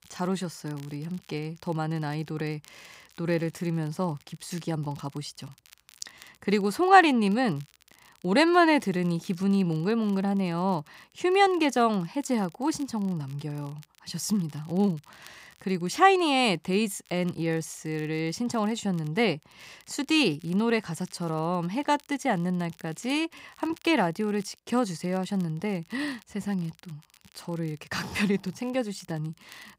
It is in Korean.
잘 오셨어요. 우리 함께 더 많은 아이돌의 노래를 들으면서 깊숙이 한번 가보시죠. 그리고 송아리님은 오랜만에 들으니 기분이 몽글몽글하네요. 휴면 계정 해제하고 신청곡 남겨요 하셨습니다. 오. 그리고 샤이니의 Days and Years를 신청을 해주셨는데 수디 이 노래 가사처럼 해가 뜨지 않는 날까지 함께 라디오를 지켜주세요 하셨는데 헉, 세상에 또. 저를 이렇게 각별히 또 챙겨주시다니